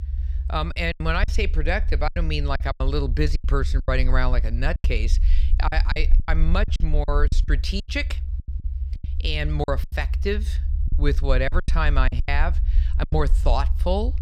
um, and when I say productive, I don't mean like I'm a little busy person running around like a nutcase. I, I I'm much more strategic and more effective with whatever time I have. I'm more thoughtful